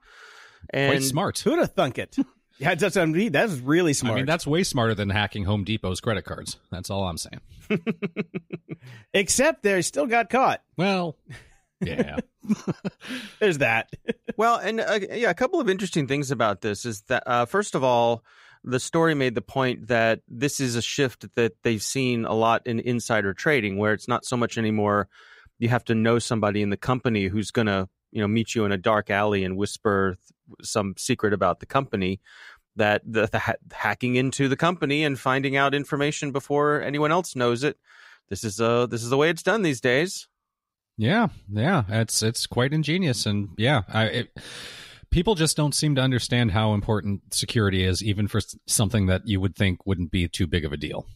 and smart. Who'd have thunk it? Yeah, that's, that's, that's really smart. I mean, that's way smarter than hacking Home Depot's credit cards. That's all I'm saying. Except they still got caught. Well, yeah. There's that. well, and uh, yeah, a couple of interesting things about this is that, uh, first of all, the story made the point that this is a shift that they've seen a lot in insider trading, where it's not so much anymore you have to know somebody in the company who's going to. You know, meet you in a dark alley and whisper th- some secret about the company. That the, the ha- hacking into the company and finding out information before anyone else knows it. This is a uh, this is the way it's done these days. Yeah, yeah, it's it's quite ingenious, and yeah, I, it, people just don't seem to understand how important security is, even for something that you would think wouldn't be too big of a deal.